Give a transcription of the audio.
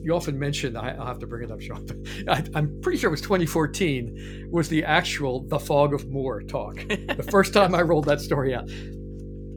you often mention, I'll have to bring it up, Sean. But I'm pretty sure it was 2014 was the actual the fog of More talk, the first time yes. I rolled that story out,